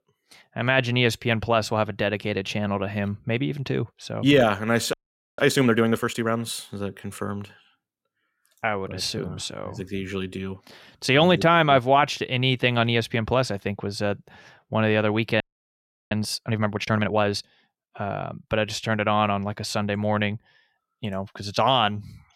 i imagine ESPN Plus will have a dedicated channel to him, maybe even two. So yeah, and I, I assume they're doing the first two rounds. Is that confirmed? I would but, assume uh, so. I think they usually do. It's the um, only we, time I've watched anything on ESPN Plus. I think was at one of the other weekends. I don't even remember which tournament it was, uh, but I just turned it on on like a Sunday morning, you know, because it's on